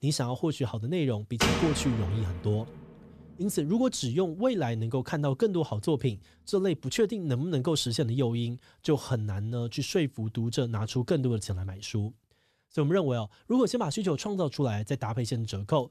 你想要获取好的内容，比起过去容易很多。因此，如果只用未来能够看到更多好作品这类不确定能不能够实现的诱因，就很难呢去说服读者拿出更多的钱来买书。所以，我们认为哦，如果先把需求创造出来，再搭配一些折扣